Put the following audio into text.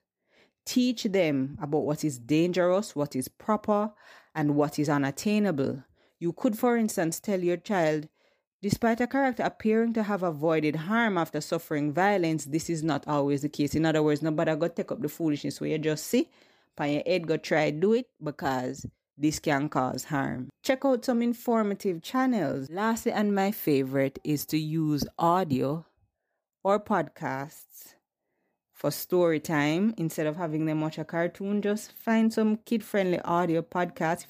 Teach them about what is dangerous, what is proper, and what is unattainable. You could, for instance, tell your child, despite a character appearing to have avoided harm after suffering violence, this is not always the case. In other words, nobody got to take up the foolishness where so you just see, pay your head, go try do it because. This can cause harm. Check out some informative channels. Lastly, and my favorite is to use audio or podcasts for story time instead of having them watch a cartoon. Just find some kid-friendly audio podcasts.